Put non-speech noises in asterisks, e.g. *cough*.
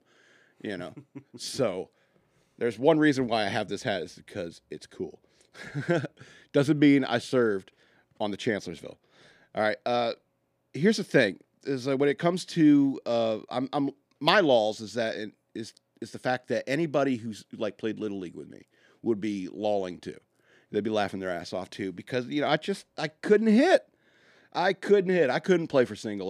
you know? *laughs* so, there's one reason why I have this hat is because it's cool. *laughs* Doesn't mean I served on the Chancellorsville. All right. Uh, here's the thing: is like when it comes to uh, i I'm, I'm my laws is, is is the fact that anybody who's like played little league with me would be lolling too. They'd be laughing their ass off too because you know I just I couldn't hit. I couldn't hit. I couldn't play for